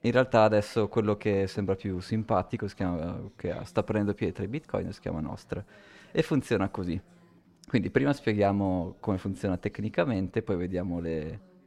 in realtà adesso quello che sembra più simpatico, si chiama, che sta prendendo pietre i bitcoin, si chiama Nostra e funziona così. Quindi prima spieghiamo come funziona tecnicamente, poi vediamo le,